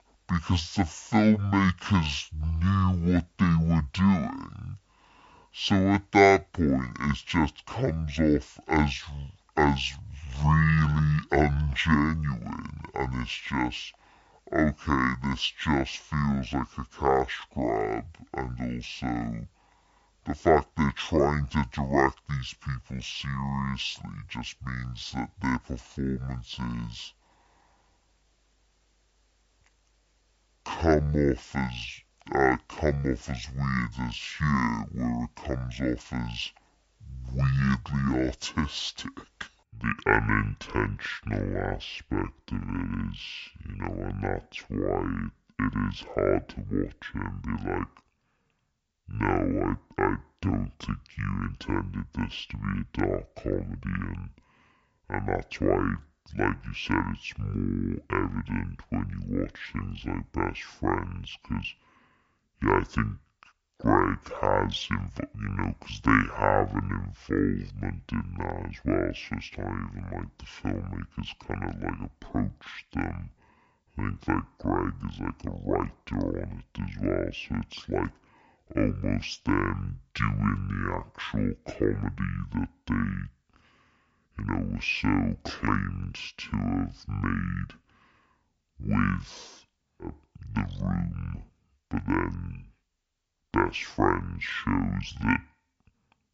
because the filmmakers knew what they were doing. So at that point, it just comes off as as really ungenuine, and it's just okay. This just feels like a cash grab, and also, the fact they're trying to direct these people seriously just means that their performances come off as uh, come off as weird as here, where it comes off as weirdly artistic. The unintentional aspect of it is, you know, and that's why it is hard to watch it and be like, no, I I don't think you intended this to be a dark comedy, and. And that's why, like you said, it's more evident when you watch things like Best Friends because, yeah, I think Greg has, inv- you know, because they have an involvement in that as well. So it's not even like the filmmakers kind of like approached them. I think like Greg is like a writer on it as well. So it's like almost them doing the actual comedy that they, you know, were so claimed to have made with uh, the room. But then Best Friends shows that,